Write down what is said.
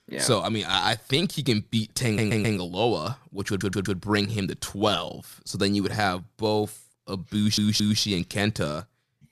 so I mean, I, I think he can beat Tangaloa, which would bring him to 12. So then you would have both Abushi and Kenta